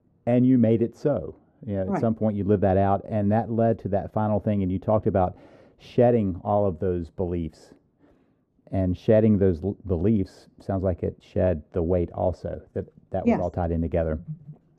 and you made it so. You know, right. At some point, you lived that out, and that led to that final thing. And you talked about shedding all of those beliefs. And shedding those l- beliefs sounds like it shed the weight also that that yes. was all tied in together.